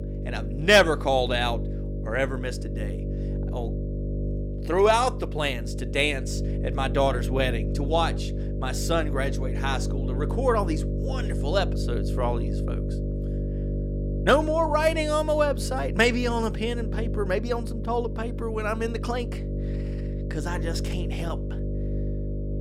and i've never called out or ever missed a day. oh throughout the plans to dance at my daughter's wedding to watch my son graduate high school to record all these wonderful episodes for all these folks no more writing on my website maybe on a pen and paper maybe on some toilet paper when i'm in the clink because i just can't help